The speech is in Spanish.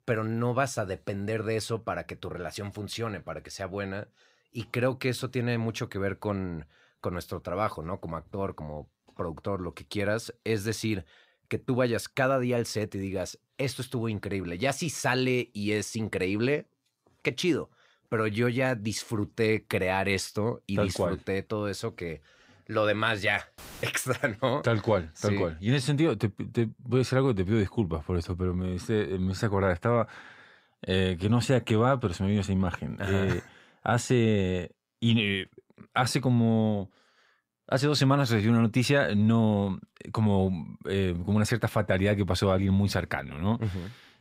pero no vas a depender de eso para que tu relación funcione, para que sea buena. Y creo que eso tiene mucho que ver con, con nuestro trabajo, ¿no? Como actor, como productor, lo que quieras. Es decir, que tú vayas cada día al set y digas, esto estuvo increíble, ya si sale y es increíble, ¡qué chido! Pero yo ya disfruté crear esto y disfruté cual. todo eso que lo demás ya extra, ¿no? Tal cual, tal sí. cual. Y en ese sentido, te, te voy a decir algo y te pido disculpas por esto, pero me hice, me hice acordar. Estaba... Eh, que no sé a qué va, pero se me vino esa imagen. Eh, hace... Y, hace como... Hace dos semanas recibí una noticia no como, eh, como una cierta fatalidad que pasó a alguien muy cercano, ¿no?